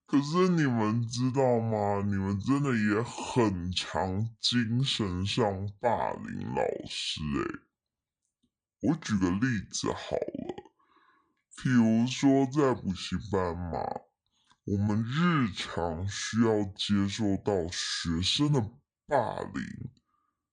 可是你们知道吗？你们真的也很常精神上霸凌老师诶、欸、我举个例子好了，比如说在补习班嘛，我们日常需要接受到学生的霸凌